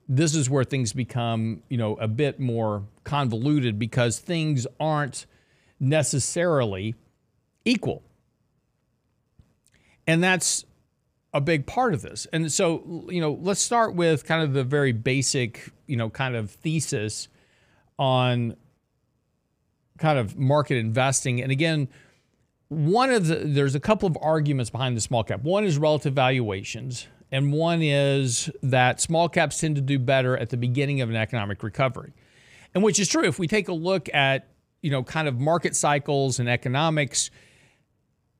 this is where things become you know a bit more convoluted because things aren't necessarily Equal. And that's a big part of this. And so, you know, let's start with kind of the very basic, you know, kind of thesis on kind of market investing. And again, one of the, there's a couple of arguments behind the small cap. One is relative valuations. And one is that small caps tend to do better at the beginning of an economic recovery. And which is true. If we take a look at, you know, kind of market cycles and economics,